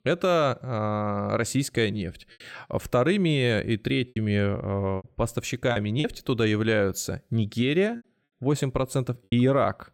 Это российская нефть. Вторыми и третьими поставщиками нефти туда являются Нигерия, 8% и Ирак.